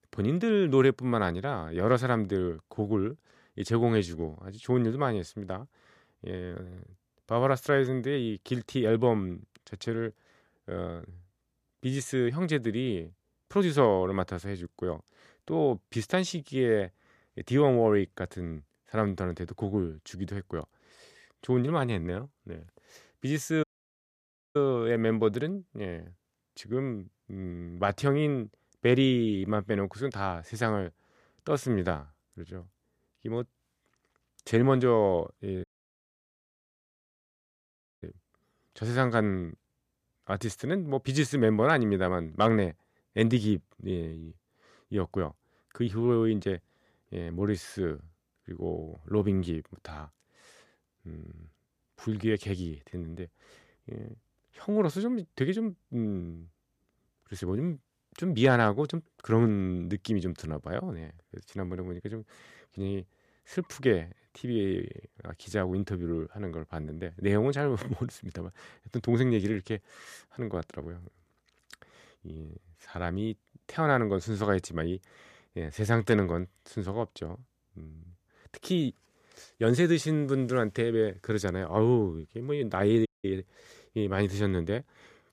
본인들 노래뿐만 아니라 여러 사람들 곡을 제공해주고 아주 좋은 일도 많이 했습니다. 예, 바바라 스트라이샌드의 '길티' 앨범 자체를 어, 비지스 형제들이 프로듀서를 맡아서 해줬고요. 또 비슷한 시기에 디원 워리 같은 사람들한테도 곡을 주기도 했고요. 좋은 일 많이 했네요. 네. 비지스의 멤버들은 예, 지금 마티 음, 형인 베리만 빼놓고서는 다 세상을 떴습니다. 그렇죠? 이뭐 제일 먼저 예, 저 세상 간 아티스트는 뭐 비즈스 멤버는 아닙니다만 막내 앤디 깁이었고요 예, 그 이후에 이제 예, 모리스 그리고 로빈 깁다 음, 불교의 계기 됐는데 예, 형으로서 좀 되게 좀음 글쎄 뭐좀좀 좀 미안하고 좀 그런 느낌이 좀 드나 봐요. 네 그래서 지난번에 보니까 좀 굉장히 슬프게 TV 기자하고 인터뷰를 하는 걸 봤는데 내용은 잘 모르겠습니다만, 어떤 동생 얘기를 이렇게 하는 것 같더라고요. 이 사람이 태어나는 건 순서가 있지만 이 세상 뜨는 건 순서가 없죠. 음, 특히 연세 드신 분들한테 왜 그러잖아요. 아우 이렇게 뭐 나이 많이 드셨는데